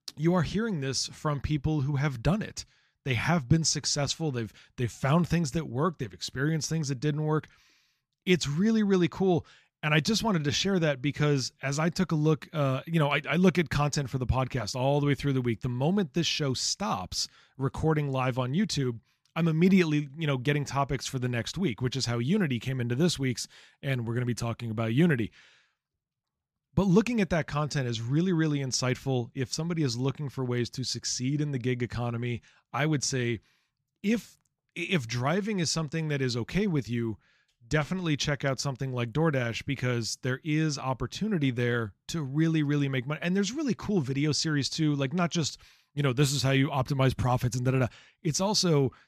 you are hearing this from people who have done it. They have been successful. They've they've found things that work. They've experienced things that didn't work. It's really really cool, and I just wanted to share that because as I took a look, uh, you know, I, I look at content for the podcast all the way through the week. The moment this show stops recording live on YouTube, I'm immediately you know getting topics for the next week, which is how Unity came into this week's, and we're gonna be talking about Unity. But looking at that content is really, really insightful. If somebody is looking for ways to succeed in the gig economy, I would say if if driving is something that is okay with you, definitely check out something like DoorDash because there is opportunity there to really, really make money. And there's really cool video series too. Like not just, you know, this is how you optimize profits and da-da-da. It's also